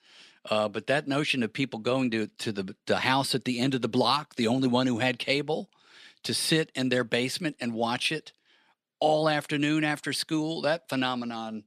Uh, but that notion of people going to to the to house at the end of the block, the only one who had cable, to sit in their basement and watch it all afternoon after school, that phenomenon